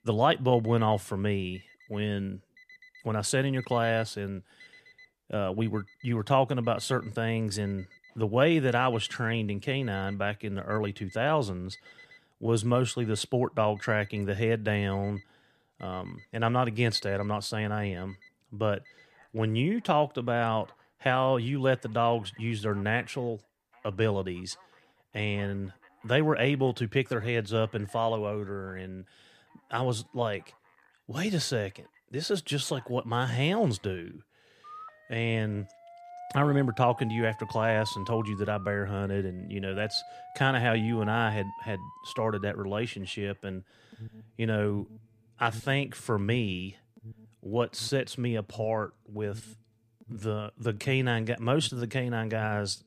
the light bulb went off for me when when i sat in your class and uh, we were you were talking about certain things and the way that i was trained in canine back in the early 2000s was mostly the sport dog tracking the head down um, and i'm not against that i'm not saying i am but when you talked about how you let the dogs use their natural abilities and they were able to pick their heads up and follow odor and i was like wait a second this is just like what my hounds do and I remember talking to you after class and told you that I bear hunted and, you know, that's kind of how you and I had, had started that relationship. And, you know, I think for me, what sets me apart with the, the canine, most of the canine guys,